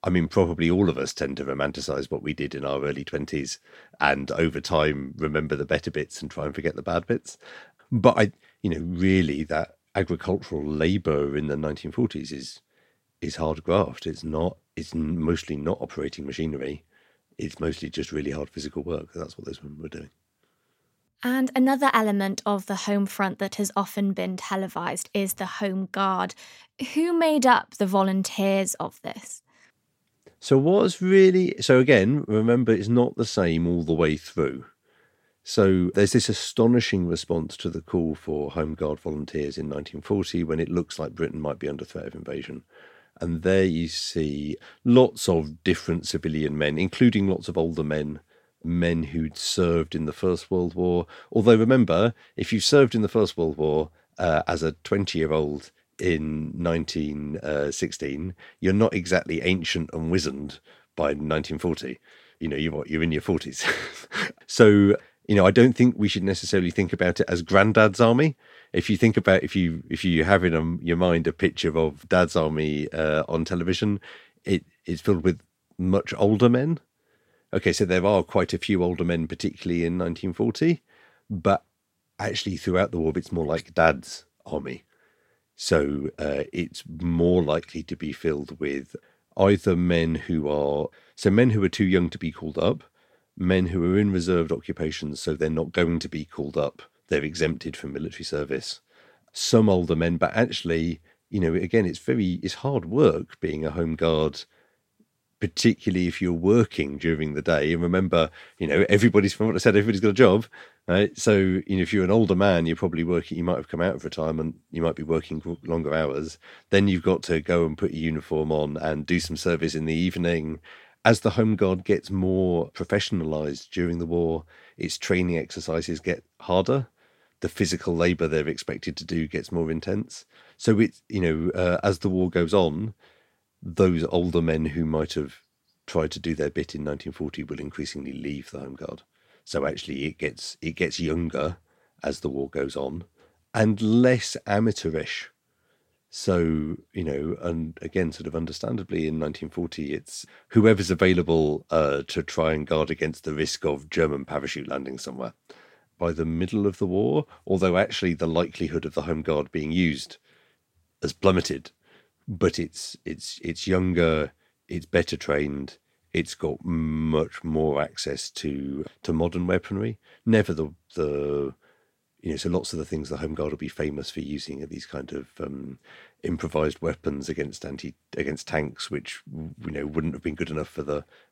I mean, probably all of us tend to romanticise what we did in our early twenties, and over time remember the better bits and try and forget the bad bits. But I, you know, really that agricultural labour in the nineteen forties is is hard graft. It's not. It's mostly not operating machinery. It's mostly just really hard physical work. And that's what those women were doing. And another element of the home front that has often been televised is the home guard. Who made up the volunteers of this? so what's really, so again, remember it's not the same all the way through. so there's this astonishing response to the call for home guard volunteers in 1940 when it looks like britain might be under threat of invasion. and there you see lots of different civilian men, including lots of older men, men who'd served in the first world war, although remember, if you served in the first world war uh, as a 20-year-old, in 1916 uh, you're not exactly ancient and wizened by 1940 you know you're in your 40s so you know i don't think we should necessarily think about it as granddads army if you think about if you if you have in your mind a picture of dad's army uh, on television it, it's filled with much older men okay so there are quite a few older men particularly in 1940 but actually throughout the war it's more like dad's army so uh, it's more likely to be filled with either men who are so men who are too young to be called up, men who are in reserved occupations, so they're not going to be called up. They're exempted from military service. Some older men, but actually, you know, again, it's very it's hard work being a home guard, particularly if you're working during the day. And remember, you know, everybody's from what I said, everybody's got a job. Right. So, you know, if you're an older man, you're probably working. You might have come out of retirement. You might be working longer hours. Then you've got to go and put your uniform on and do some service in the evening. As the Home Guard gets more professionalised during the war, its training exercises get harder. The physical labour they're expected to do gets more intense. So it's you know, uh, as the war goes on, those older men who might have tried to do their bit in 1940 will increasingly leave the Home Guard. So actually, it gets it gets younger as the war goes on, and less amateurish. So you know, and again, sort of understandably, in nineteen forty, it's whoever's available uh, to try and guard against the risk of German parachute landing somewhere. By the middle of the war, although actually the likelihood of the home guard being used has plummeted, but it's it's it's younger, it's better trained it's got much more access to to modern weaponry never the the you know so lots of the things the home guard will be famous for using are these kind of um, improvised weapons against anti against tanks which you know wouldn't have been good enough for the